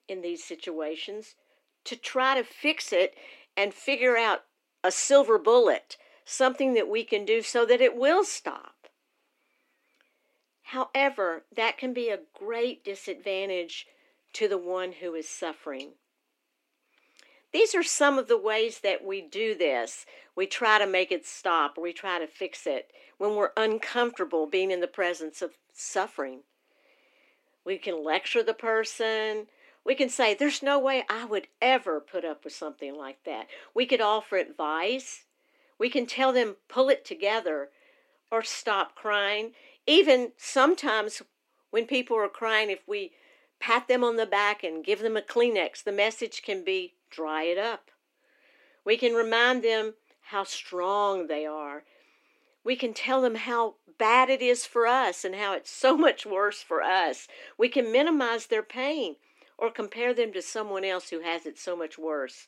in these situations to try to fix it and figure out a silver bullet, something that we can do so that it will stop however, that can be a great disadvantage to the one who is suffering. these are some of the ways that we do this. we try to make it stop. Or we try to fix it when we're uncomfortable being in the presence of suffering. we can lecture the person. we can say, there's no way i would ever put up with something like that. we could offer advice. we can tell them, pull it together. or stop crying. Even sometimes, when people are crying, if we pat them on the back and give them a Kleenex, the message can be dry it up. We can remind them how strong they are. We can tell them how bad it is for us and how it's so much worse for us. We can minimize their pain or compare them to someone else who has it so much worse.